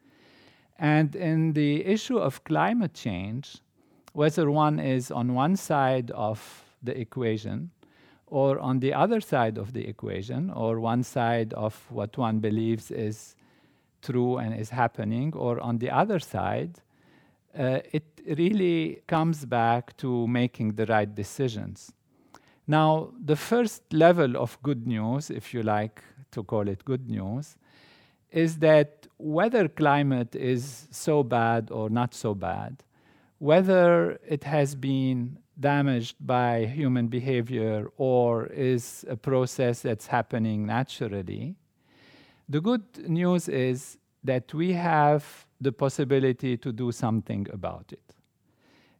And in the issue of climate change, whether one is on one side of the equation or on the other side of the equation or one side of what one believes is true and is happening or on the other side, uh, it really comes back to making the right decisions. Now, the first level of good news, if you like to call it good news, is that whether climate is so bad or not so bad, whether it has been damaged by human behavior or is a process that's happening naturally? The good news is that we have the possibility to do something about it.